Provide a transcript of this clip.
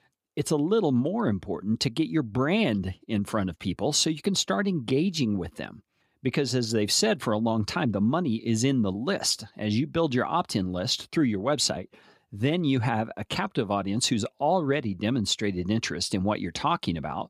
it's a little more important to get your brand in front of people so you can start engaging with them. Because as they've said for a long time, the money is in the list. As you build your opt in list through your website, then you have a captive audience who's already demonstrated interest in what you're talking about